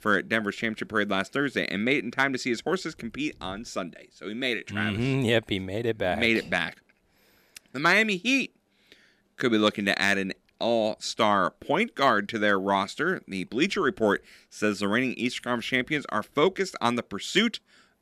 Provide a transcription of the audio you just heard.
for Denver's Championship Parade last Thursday and made it in time to see his horses compete on Sunday. So he made it, Travis. Mm-hmm, yep, he made it back. Made it back. The Miami Heat could be looking to add an all star point guard to their roster. The Bleacher report says the reigning East Conference champions are focused on the pursuit